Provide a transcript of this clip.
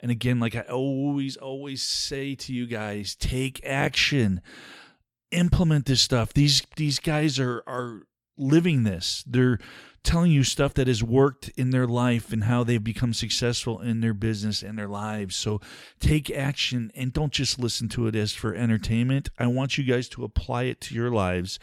and again like i always always say to you guys take action implement this stuff these these guys are are Living this, they're telling you stuff that has worked in their life and how they've become successful in their business and their lives. So, take action and don't just listen to it as for entertainment. I want you guys to apply it to your lives